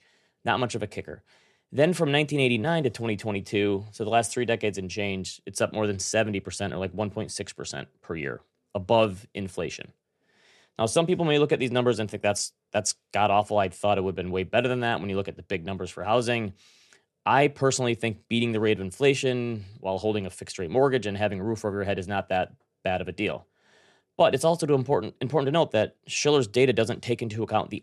not much of a kicker then from 1989 to 2022 so the last three decades in change it's up more than 70% or like 1.6% per year above inflation now some people may look at these numbers and think that's, that's god awful i thought it would have been way better than that when you look at the big numbers for housing i personally think beating the rate of inflation while holding a fixed rate mortgage and having a roof over your head is not that bad of a deal but it's also too important, important to note that schiller's data doesn't take into account the